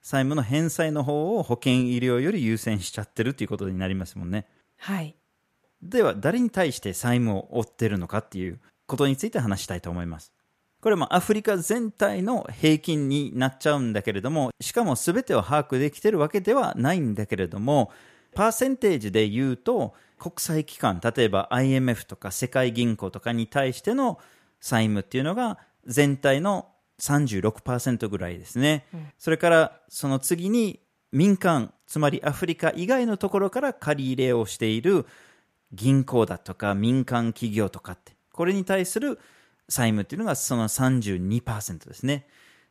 債務の返済の方を保険医療より優先しちゃってるっていうことになりますもんねはいでは誰に対して債務を負ってるのかっていうことについて話したいと思いますこれもアフリカ全体の平均になっちゃうんだけれどもしかもすべてを把握できてるわけではないんだけれどもパーセンテージで言うと国際機関、例えば IMF とか世界銀行とかに対しての債務っていうのが全体の36%ぐらいですねそれからその次に民間つまりアフリカ以外のところから借り入れをしている銀行だとか民間企業とかってこれに対する債務っていうのがその32%ですね